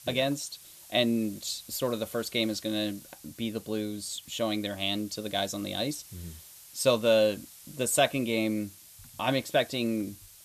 against and sort of the first game is gonna be the blues showing their hand to the guys on the ice. Mm-hmm. So the the second game, I'm expecting